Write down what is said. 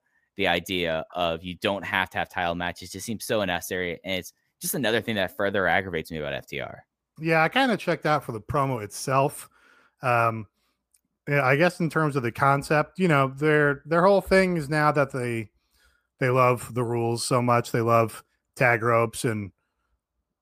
the idea of you don't have to have title matches it just seems so unnecessary and it's just another thing that further aggravates me about ftr yeah i kind of checked out for the promo itself um i guess in terms of the concept you know their their whole thing is now that they they love the rules so much they love tag ropes and